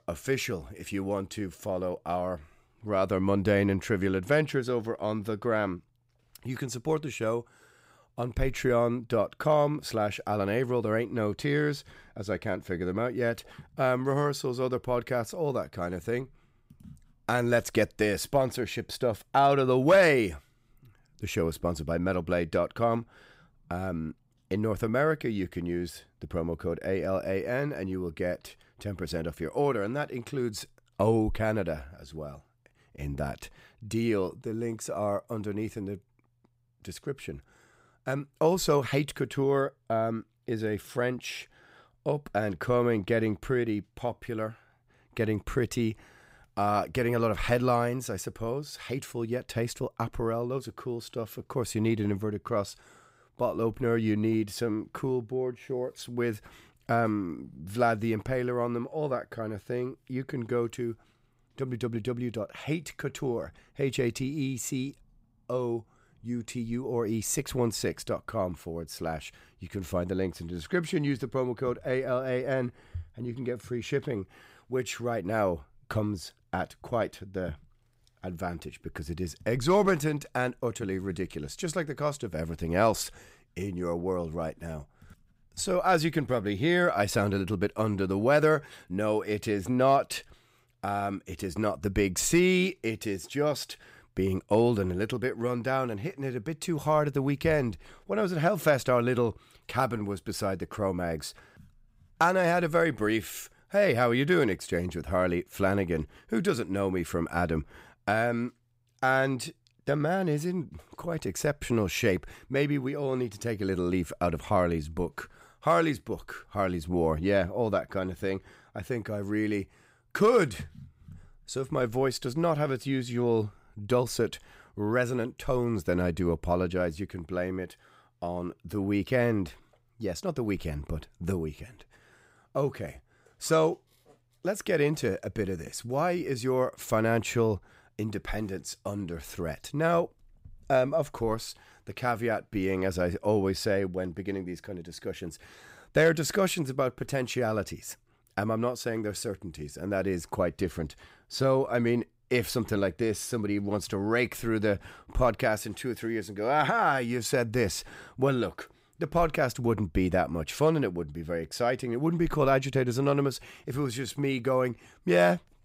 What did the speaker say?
official if you want to follow our rather mundane and trivial adventures over on the gram. You can support the show on patreon.com slash alan averill, there ain't no tears, as i can't figure them out yet. Um, rehearsals, other podcasts, all that kind of thing. and let's get the sponsorship stuff out of the way. the show is sponsored by metalblade.com. Um, in north america, you can use the promo code ALAN and you will get 10% off your order, and that includes oh canada as well. in that deal, the links are underneath in the description. Um, also, Hate Couture um, is a French up and coming, getting pretty popular, getting pretty, uh, getting a lot of headlines, I suppose. Hateful yet tasteful, apparel, loads of cool stuff. Of course, you need an inverted cross bottle opener. You need some cool board shorts with um, Vlad the Impaler on them, all that kind of thing. You can go to www.hatecouture, H A T E C O uture616.com forward slash. You can find the links in the description. Use the promo code ALAN, and you can get free shipping, which right now comes at quite the advantage because it is exorbitant and utterly ridiculous, just like the cost of everything else in your world right now. So, as you can probably hear, I sound a little bit under the weather. No, it is not. Um, it is not the big C. It is just being old and a little bit run down and hitting it a bit too hard at the weekend when i was at hellfest our little cabin was beside the cromags and i had a very brief hey how are you doing exchange with harley flanagan who doesn't know me from adam um, and the man is in quite exceptional shape maybe we all need to take a little leaf out of harley's book harley's book harley's war yeah all that kind of thing i think i really could so if my voice does not have its usual Dulcet, resonant tones. Then I do apologize. You can blame it on the weekend. Yes, not the weekend, but the weekend. Okay. So let's get into a bit of this. Why is your financial independence under threat? Now, um, of course, the caveat being, as I always say when beginning these kind of discussions, there are discussions about potentialities, and I'm not saying they're certainties, and that is quite different. So I mean. If something like this, somebody wants to rake through the podcast in two or three years and go, aha, you said this. Well, look, the podcast wouldn't be that much fun and it wouldn't be very exciting. It wouldn't be called Agitators Anonymous if it was just me going, yeah,